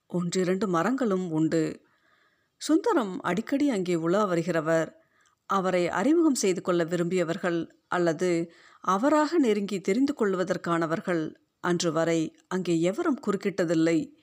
ஒன்றிரண்டு மரங்களும் உண்டு சுந்தரம் அடிக்கடி அங்கே உலா வருகிறவர் அவரை அறிமுகம் செய்து கொள்ள விரும்பியவர்கள் அல்லது அவராக நெருங்கி தெரிந்து கொள்வதற்கானவர்கள் அன்று வரை அங்கே எவரும் குறுக்கிட்டதில்லை